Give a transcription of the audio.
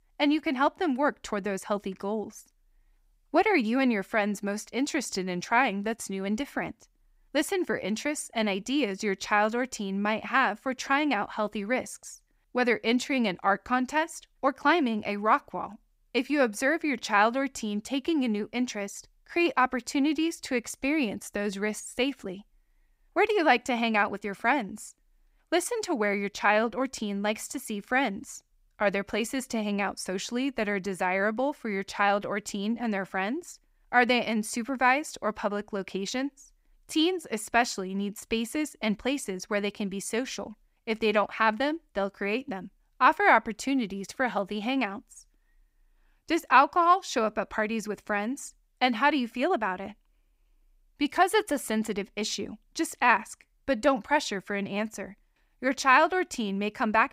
and you can help them work toward those healthy goals. What are you and your friends most interested in trying that's new and different? Listen for interests and ideas your child or teen might have for trying out healthy risks, whether entering an art contest or climbing a rock wall. If you observe your child or teen taking a new interest, create opportunities to experience those risks safely. Where do you like to hang out with your friends? Listen to where your child or teen likes to see friends. Are there places to hang out socially that are desirable for your child or teen and their friends? Are they in supervised or public locations? Teens especially need spaces and places where they can be social. If they don't have them, they'll create them. Offer opportunities for healthy hangouts. Does alcohol show up at parties with friends? And how do you feel about it? Because it's a sensitive issue, just ask, but don't pressure for an answer. Your child or teen may come back